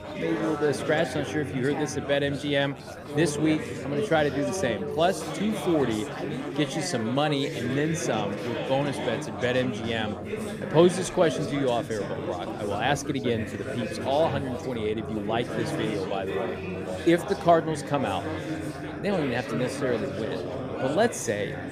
made a little bit of scratch. Not sure if you heard this at BetMGM. This week, I'm going to try to do the same. Plus 240 gets you some money and then some with bonus bets at BetMGM. I pose this question to you off air, Bowl, Brock. I will ask it again for the peeps. All 128 of you like this video, by the way. If the Cardinals come out, they don't even have to necessarily win. But let's say,